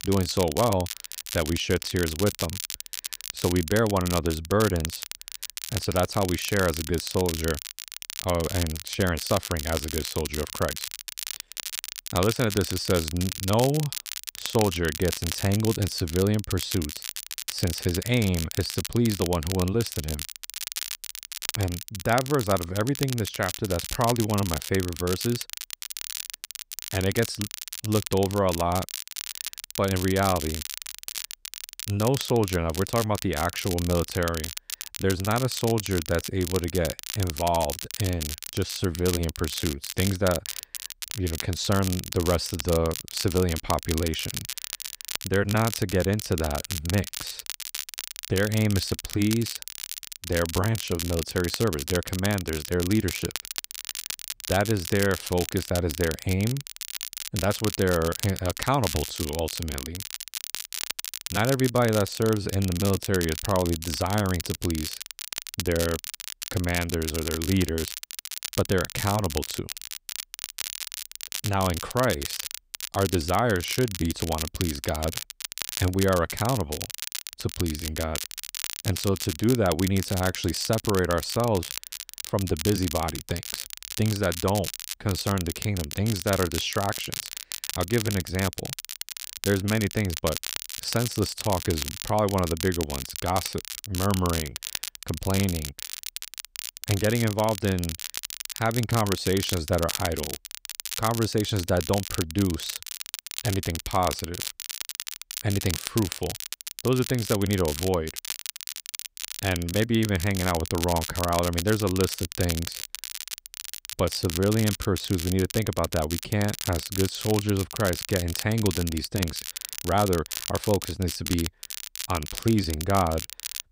doing so well that we shed tears with them. So we bear one another's burdens. And so that's how we share as a good soldier uh, and share in suffering as a good soldier of Christ. Now, listen to this it says, No soldier gets entangled in civilian pursuits since his aim is to please the one who enlisted him. And that verse, out of everything in this chapter, that's probably one of my favorite verses. And it gets l- looked over a lot, but in reality, no soldier—we're talking about the actual military. There's not a soldier that's able to get involved in just civilian pursuits, things that you know concern the rest of the civilian population. They're not to get into that mix. Their aim is to please. Their branch of military service, their commanders, their leadership. That is their focus, that is their aim, and that's what they're accountable to ultimately. Not everybody that serves in the military is probably desiring to please their commanders or their leaders, but they're accountable to. Now, in Christ, our desire should be to want to please God, and we are accountable to pleasing God. And so to do that we need to actually separate ourselves from the busybody things, things that don't concern the kingdom, things that are distractions. I'll give an example. There's many things but senseless talk is probably one of the bigger ones, gossip, murmuring, complaining, and getting involved in having conversations that are idle, conversations that don't produce anything positive, anything fruitful. Those are things that we need to avoid. And maybe even hanging out with the wrong crowd. I mean, there's a list of things. But severely in pursuits, we need to think about that. We can't, as good soldiers of Christ, get entangled in these things. Rather, our focus needs to be on pleasing God